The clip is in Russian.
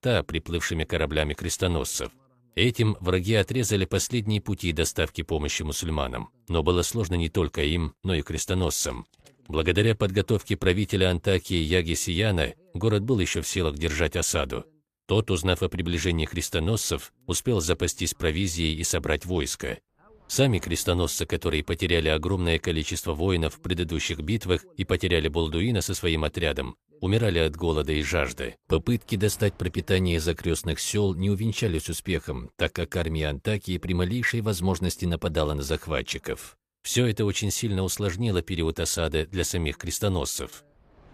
приплывшими кораблями крестоносцев. Этим враги отрезали последние пути доставки помощи мусульманам. Но было сложно не только им, но и крестоносцам. Благодаря подготовке правителя Антакии Яги Сияна, город был еще в силах держать осаду. Тот, узнав о приближении крестоносцев, успел запастись провизией и собрать войско. Сами крестоносцы, которые потеряли огромное количество воинов в предыдущих битвах и потеряли Болдуина со своим отрядом, умирали от голода и жажды. Попытки достать пропитание закрестных сел не увенчались успехом, так как армия Антакии при малейшей возможности нападала на захватчиков. Все это очень сильно усложнило период осады для самих крестоносцев.